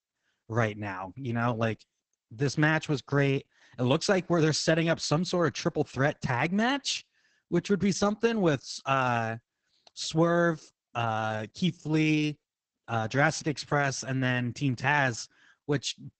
right now. You know, like this match was great. It looks like where they're setting up some sort of triple threat tag match, which would be something with uh, Swerve, uh, Keith Lee, uh, Jurassic Express, and then Team Taz. Which